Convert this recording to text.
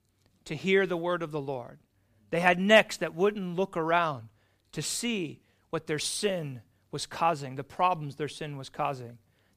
to hear the word of the Lord. They had necks that wouldn't look around to see what their sin was causing, the problems their sin was causing.